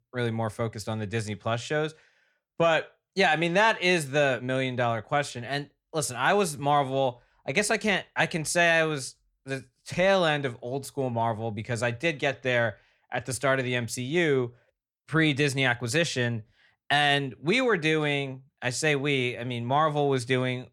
really more focused on the Disney Plus shows. But yeah, I mean that is the million dollar question. And listen, I was Marvel. I guess I can't I can say I was the tail end of old school Marvel because I did get there at the start of the MCU pre-Disney acquisition and we were doing I say we, I mean Marvel was doing